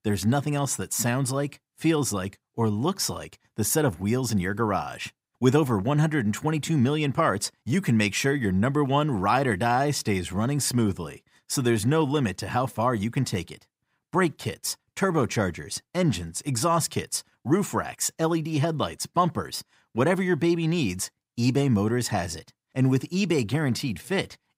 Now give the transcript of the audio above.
There's nothing else that sounds like, feels like, or looks like the set of wheels in your garage. With over 122 million parts, you can make sure your number one ride or die stays running smoothly, so there's no limit to how far you can take it. Brake kits, turbochargers, engines, exhaust kits, roof racks, LED headlights, bumpers, whatever your baby needs, eBay Motors has it. And with eBay Guaranteed Fit,